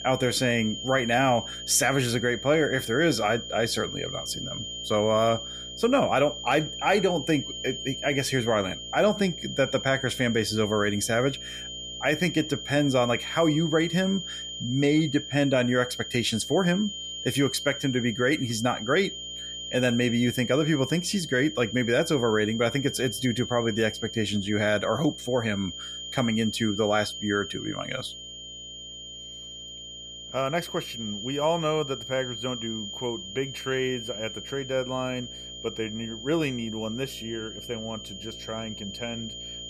out there saying right now, Savage is a great player. If there is, I, I certainly have not seen them. So, uh, so no, I don't, I, I don't think, I guess here's where I land. I don't think that the Packers fan base is overrating Savage. I think it depends on like how you rate him may depend on your expectations for him. If you expect him to be great and he's not great. And then maybe you think other people think he's great. Like maybe that's overrating, but I think it's it's due to probably the expectations you had or hope for him coming into the last year or two of you, I guess. Uh, next question. We all know that the Packers don't do, quote, big trades at the trade deadline, but they need, really need one this year if they want to just try and contend.